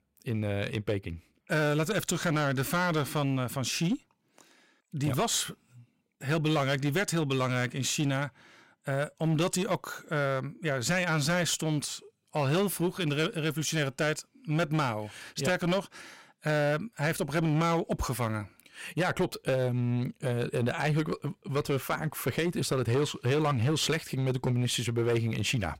uh, in Peking. Uh, laten we even teruggaan naar de vader van, uh, van Xi. Die ja. was heel belangrijk, die werd heel belangrijk in China, uh, omdat hij ook uh, ja, zij aan zij stond al heel vroeg in de re- revolutionaire tijd met Mao. Sterker ja. nog, uh, hij heeft op een gegeven moment Mao opgevangen. Ja, klopt. Um, uh, en eigenlijk wat we vaak vergeten is dat het heel, heel lang heel slecht ging met de communistische beweging in China.